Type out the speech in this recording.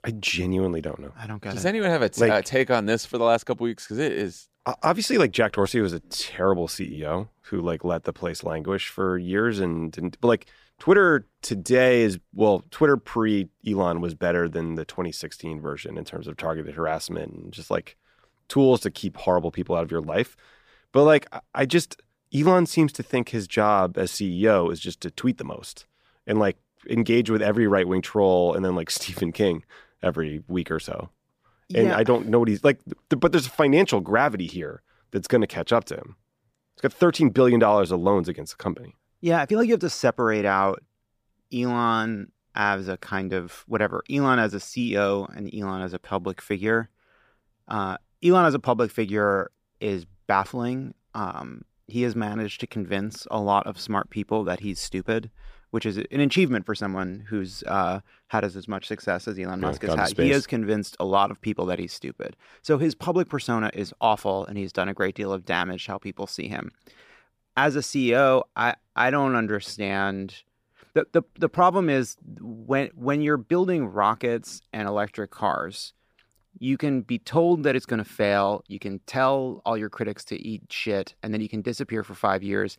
I genuinely don't know. I don't get Does it. Does anyone have a, t- like, a take on this for the last couple weeks? Because it is obviously like Jack Dorsey was a terrible CEO who like let the place languish for years and didn't. But like Twitter today is well, Twitter pre Elon was better than the 2016 version in terms of targeted harassment and just like tools to keep horrible people out of your life but like i just elon seems to think his job as ceo is just to tweet the most and like engage with every right-wing troll and then like stephen king every week or so and yeah. i don't know what he's like but there's a financial gravity here that's going to catch up to him he's got $13 billion of loans against the company yeah i feel like you have to separate out elon as a kind of whatever elon as a ceo and elon as a public figure uh elon as a public figure is baffling um, he has managed to convince a lot of smart people that he's stupid which is an achievement for someone who's uh, had as much success as Elon Got Musk has. Had. he has convinced a lot of people that he's stupid so his public persona is awful and he's done a great deal of damage how people see him as a CEO I I don't understand the the, the problem is when when you're building rockets and electric cars, you can be told that it's going to fail, you can tell all your critics to eat shit, and then you can disappear for 5 years